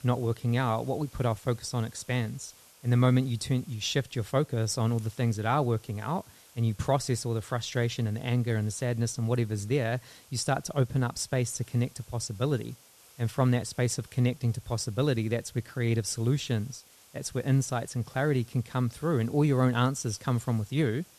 not working out, what we put our focus on expands. And the moment you turn, you shift your focus on all the things that are working out and you process all the frustration and the anger and the sadness and whatever's there, you start to open up space to connect to possibility. And from that space of connecting to possibility, that's where creative solutions, that's where insights and clarity can come through. And all your own answers come from with you,